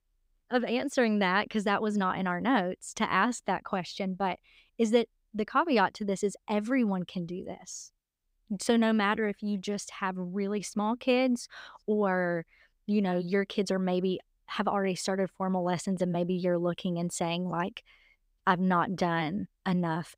of answering that because that was not in our notes to ask that question. But is that the caveat to this is everyone can do this. So no matter if you just have really small kids or, you know, your kids are maybe have already started formal lessons and maybe you're looking and saying, like, I've not done enough